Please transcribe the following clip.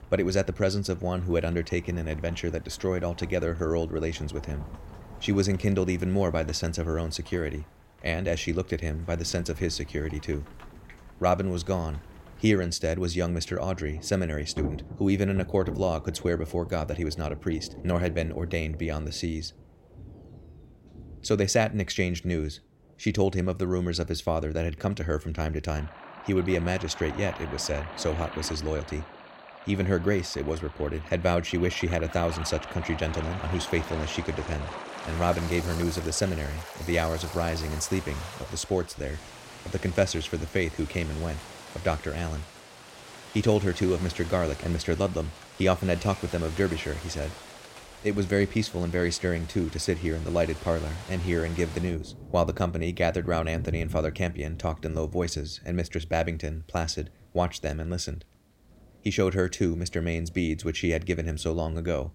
but it was at the presence of one who had undertaken an adventure that destroyed altogether her old relations with him. She was enkindled even more by the sense of her own security. And, as she looked at him, by the sense of his security too. Robin was gone. Here, instead, was young Mr. Audrey, seminary student, who, even in a court of law, could swear before God that he was not a priest, nor had been ordained beyond the seas. So they sat and exchanged news. She told him of the rumors of his father that had come to her from time to time. He would be a magistrate yet, it was said, so hot was his loyalty. Even Her Grace, it was reported, had vowed she wished she had a thousand such country gentlemen on whose faithfulness she could depend and robin gave her news of the seminary of the hours of rising and sleeping of the sports there of the confessors for the faith who came and went of doctor allen he told her too of mister garlick and mister ludlam he often had talked with them of derbyshire he said. it was very peaceful and very stirring too to sit here in the lighted parlour and hear and give the news while the company gathered round anthony and father campion talked in low voices and mistress babington placid watched them and listened he showed her too mister maine's beads which she had given him so long ago